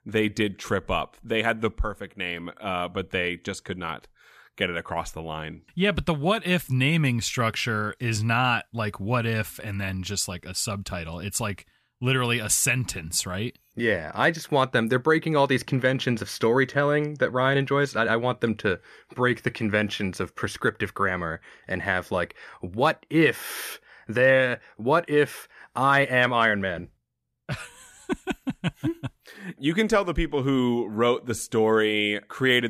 they did trip up. They had the perfect name, uh, but they just could not get it across the line. Yeah, but the what if naming structure is not like what if and then just like a subtitle. It's like literally a sentence, right? Yeah, I just want them. They're breaking all these conventions of storytelling that Ryan enjoys. I, I want them to break the conventions of prescriptive grammar and have like, what if they' what if I am Iron Man? you can tell the people who wrote the story,